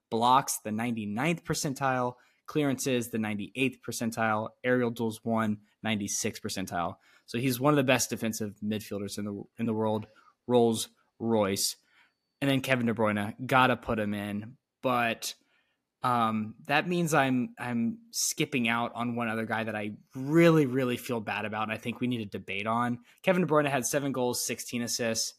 blocks, the 99th percentile clearances, the 98th percentile aerial duels, one 96th percentile. So he's one of the best defensive midfielders in the in the world. Rolls Royce. And then Kevin De Bruyne, gotta put him in. But um, that means I'm I'm skipping out on one other guy that I really, really feel bad about and I think we need to debate on. Kevin De Bruyne had seven goals, 16 assists.